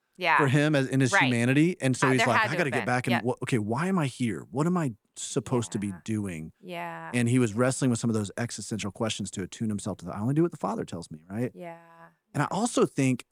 for him as, in his right. humanity and so uh, he's like to i gotta get been. back yep. and okay why am i here what am i supposed yeah. to be doing yeah. and he was yeah. wrestling with some of those existential questions to attune himself to that i only do what the father tells me right yeah and i also think